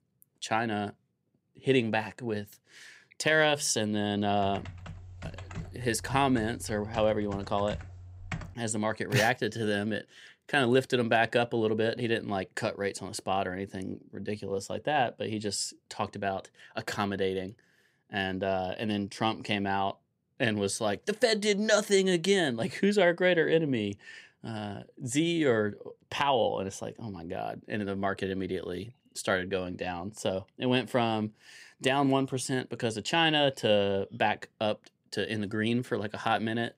China. Hitting back with tariffs, and then uh, his comments, or however you want to call it, as the market reacted to them, it kind of lifted them back up a little bit. He didn't like cut rates on the spot or anything ridiculous like that, but he just talked about accommodating. and uh, And then Trump came out and was like, "The Fed did nothing again. Like, who's our greater enemy, uh, Z or Powell?" And it's like, oh my god, and the market immediately. Started going down. So it went from down 1% because of China to back up to in the green for like a hot minute